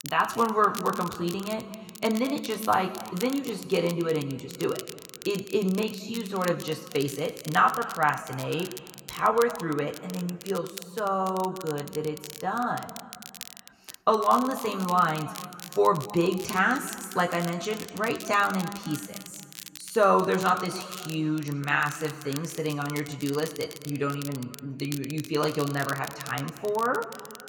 That's when we're we're completing it, and then it just like then you just get into it and you just do it. It it makes you sort of just face it, not procrastinate, power through it, and then you feel so good that it's done. Along the same lines. For big tasks, like I mentioned, write down in pieces. So there's not this huge, massive thing sitting on your to do list that you don't even, you, you feel like you'll never have time for,